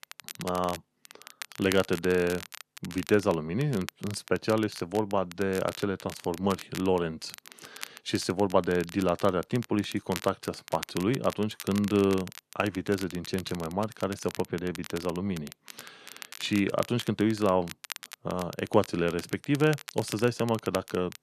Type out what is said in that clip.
a, legate de viteza luminii, în special este vorba de acele transformări Lorentz și este vorba de dilatarea timpului și contracția spațiului atunci când ai viteze din ce în ce mai mari care se apropie de viteza luminii. Și atunci când te uiți la ecuațiile respective, o să-ți dai seama că dacă